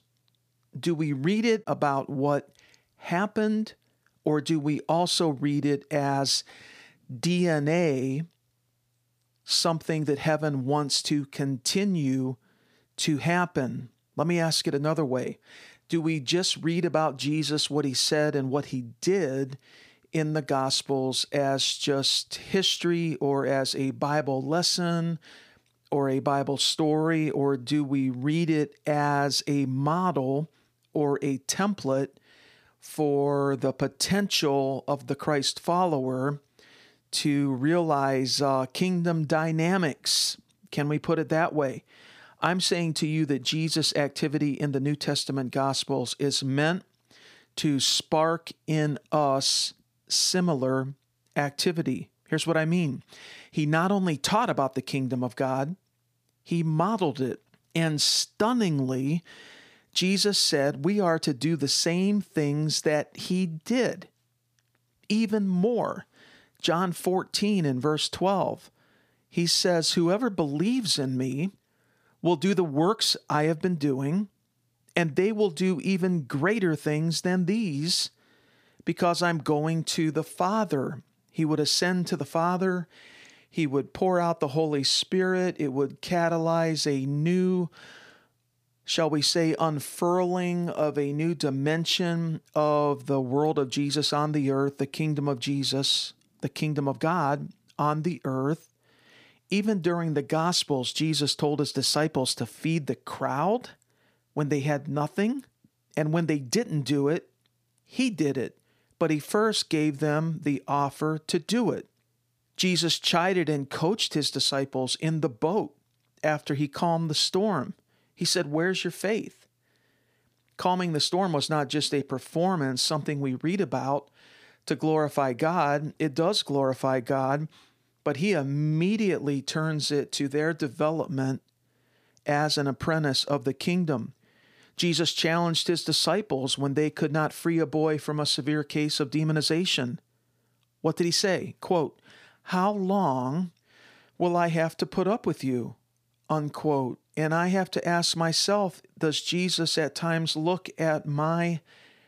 do we read it about what happened, or do we also read it as DNA, something that heaven wants to continue? To happen, let me ask it another way. Do we just read about Jesus, what he said and what he did in the Gospels as just history or as a Bible lesson or a Bible story, or do we read it as a model or a template for the potential of the Christ follower to realize uh, kingdom dynamics? Can we put it that way? I'm saying to you that Jesus' activity in the New Testament gospels is meant to spark in us similar activity. Here's what I mean. He not only taught about the kingdom of God, he modeled it, and stunningly, Jesus said we are to do the same things that he did, even more. John 14 in verse 12. He says, "Whoever believes in me, will do the works i have been doing and they will do even greater things than these because i'm going to the father he would ascend to the father he would pour out the holy spirit it would catalyze a new shall we say unfurling of a new dimension of the world of jesus on the earth the kingdom of jesus the kingdom of god on the earth even during the Gospels, Jesus told his disciples to feed the crowd when they had nothing. And when they didn't do it, he did it. But he first gave them the offer to do it. Jesus chided and coached his disciples in the boat after he calmed the storm. He said, Where's your faith? Calming the storm was not just a performance, something we read about to glorify God, it does glorify God. But he immediately turns it to their development as an apprentice of the kingdom. Jesus challenged his disciples when they could not free a boy from a severe case of demonization. What did he say? Quote, how long will I have to put up with you? Unquote. And I have to ask myself does Jesus at times look at my